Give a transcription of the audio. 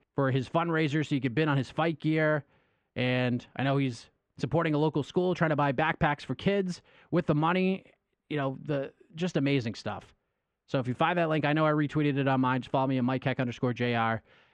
for his fundraiser, so you could bid on his fight gear. And I know he's supporting a local school, trying to buy backpacks for kids with the money. You know, the just amazing stuff. So if you find that link, I know I retweeted it on mine. Just follow me at Mike underscore